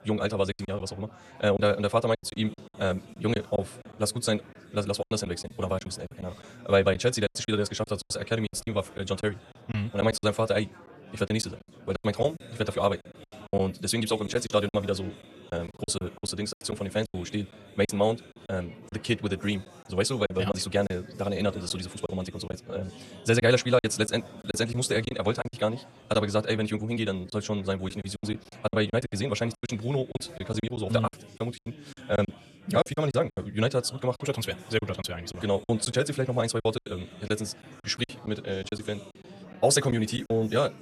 jungen Alter war, sechs, sieben Jahre, was auch immer. Äh, und, der, und der Vater meinte zu ihm, ähm, Junge, auf, lass gut sein, lass, lass woanders hinwegsehen. Oder war er schon ein bisschen älter, keine Ahnung. Weil bei Chelsea, der letzte Spieler, der es geschafft hat, so aus der Academy ins Team, war äh, John Terry. Mhm. Und er meinte zu seinem Vater, ey, ich werde der nächste sein. Weil das ist mein Traum ich werde dafür arbeiten. Und deswegen gibt es auch im Chelsea-Stadion immer wieder so ähm, große, große Dings-Aktion von den Fans, wo steht Mason Mount ähm, The Kid with a Dream. So weißt du, weil, weil ja. man sich so gerne daran erinnert und das ist so diese Fußballromantik und so weiter. Ähm, sehr, sehr geiler Spieler. Jetzt letztend- letztendlich musste er gehen. Er wollte eigentlich gar nicht. Hat aber gesagt: Ey, wenn ich irgendwo hingehe, dann soll es schon sein, wo ich eine Vision sehe. Hat er bei United gesehen, wahrscheinlich zwischen Bruno und äh, Casemiro, so auf mhm. der 8, vermute ich ihn. Ähm, ja, viel kann man nicht sagen. United hat es gut gemacht. Guter Transfer. Sehr guter Transfer eigentlich sogar. Genau. Und zu Chelsea vielleicht noch mal ein, zwei Worte. Ich ähm, hatte letztens Gespräch mit äh, Chelsea-Fan aus der Community. Und ja,